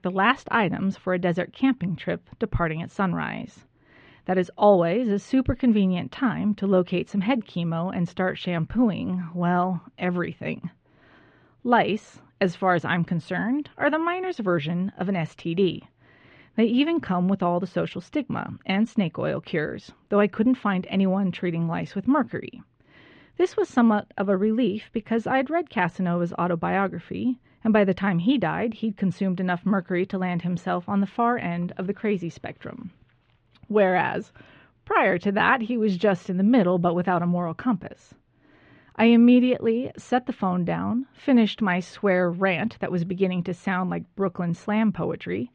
the last items for a desert camping trip departing at sunrise. That is always a super convenient time to locate some head chemo and start shampooing, well, everything. Lice, as far as I'm concerned, are the minor's version of an STD. They even come with all the social stigma and snake oil cures, though I couldn't find anyone treating lice with mercury. This was somewhat of a relief because I'd read Casanova's autobiography, and by the time he died, he'd consumed enough mercury to land himself on the far end of the crazy spectrum. Whereas prior to that, he was just in the middle but without a moral compass. I immediately set the phone down, finished my swear rant that was beginning to sound like Brooklyn slam poetry.